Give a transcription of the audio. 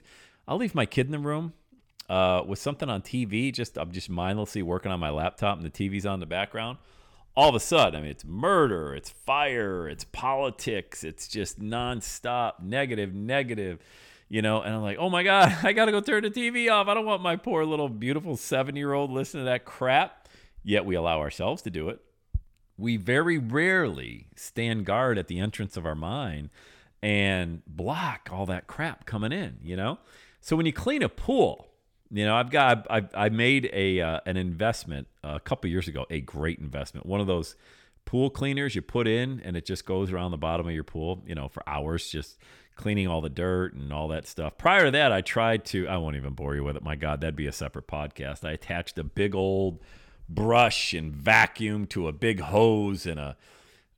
I'll leave my kid in the room. Uh, with something on TV, just I'm just mindlessly working on my laptop, and the TV's on in the background. All of a sudden, I mean, it's murder, it's fire, it's politics, it's just nonstop negative, negative, you know. And I'm like, oh my god, I gotta go turn the TV off. I don't want my poor little beautiful seven-year-old listen to that crap. Yet we allow ourselves to do it. We very rarely stand guard at the entrance of our mind and block all that crap coming in, you know. So when you clean a pool. You know, I've got I I made a uh, an investment a couple of years ago, a great investment. One of those pool cleaners you put in and it just goes around the bottom of your pool, you know, for hours just cleaning all the dirt and all that stuff. Prior to that, I tried to I won't even bore you with it. My god, that'd be a separate podcast. I attached a big old brush and vacuum to a big hose and a